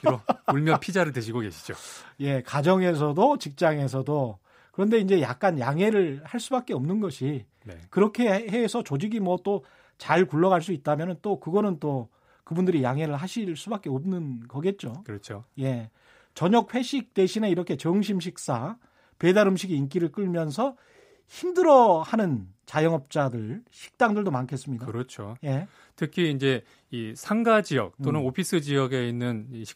울며 피자를 드시고 계시죠. 예, 가정에서도 직장에서도 그런데 이제 약간 양해를 할 수밖에 없는 것이 네. 그렇게 해서 조직이 뭐또잘 굴러갈 수있다면또 그거는 또 그분들이 양해를 하실 수밖에 없는 거겠죠. 그렇죠. 예, 저녁 회식 대신에 이렇게 점심 식사 배달 음식이 인기를 끌면서 힘들어하는. 자영업자들, 식당들도 많겠습니다. 그렇죠. 예. 특히 이제 이 상가 지역 또는 음. 오피스 지역에 있는 이